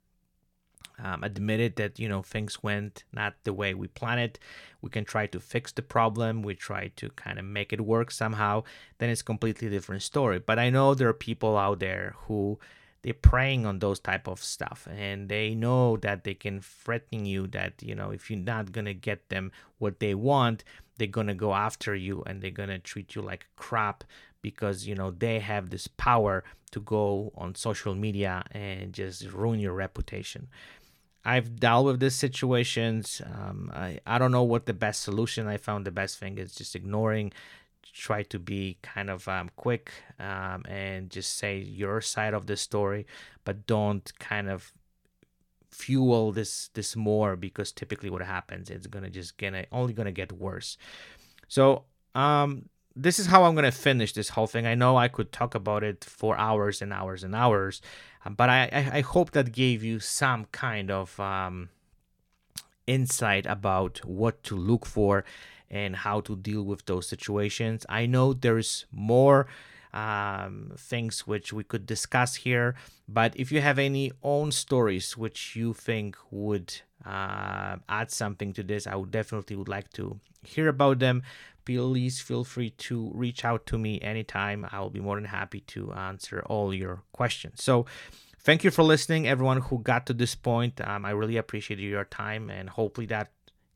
Um, admitted that you know things went not the way we planned it we can try to fix the problem we try to kind of make it work somehow then it's a completely different story but i know there are people out there who they're preying on those type of stuff and they know that they can threaten you that you know if you're not gonna get them what they want they're gonna go after you and they're gonna treat you like crap because you know they have this power to go on social media and just ruin your reputation. I've dealt with this situations. Um, I I don't know what the best solution. I found the best thing is just ignoring. Try to be kind of um, quick um, and just say your side of the story, but don't kind of fuel this this more because typically what happens it's gonna just gonna only gonna get worse. So um this is how i'm going to finish this whole thing i know i could talk about it for hours and hours and hours but i, I hope that gave you some kind of um, insight about what to look for and how to deal with those situations i know there's more um, things which we could discuss here but if you have any own stories which you think would uh, add something to this i would definitely would like to hear about them please feel free to reach out to me anytime i will be more than happy to answer all your questions so thank you for listening everyone who got to this point um, i really appreciate your time and hopefully that